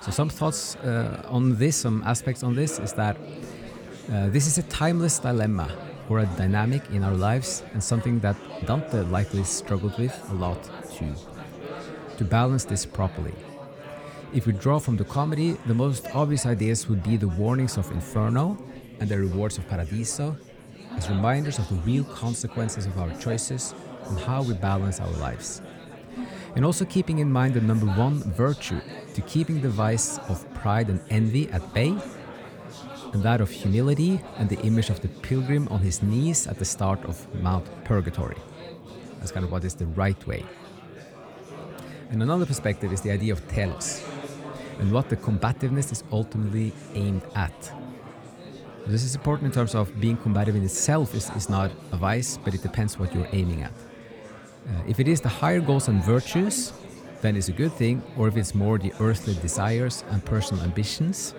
So, some thoughts uh, on this, some aspects on this is that uh, this is a timeless dilemma or a dynamic in our lives, and something that Dante likely struggled with a lot too, to balance this properly. If we draw from the comedy, the most obvious ideas would be the warnings of Inferno and the rewards of Paradiso as reminders of the real consequences of our choices and how we balance our lives. And also keeping in mind the number one virtue. To keeping the vice of pride and envy at bay, and that of humility and the image of the pilgrim on his knees at the start of Mount Purgatory. That's kind of what is the right way. And another perspective is the idea of telos and what the combativeness is ultimately aimed at. This is important in terms of being combative in itself, is, is not a vice, but it depends what you're aiming at. Uh, if it is the higher goals and virtues is a good thing or if it's more the earthly desires and personal ambitions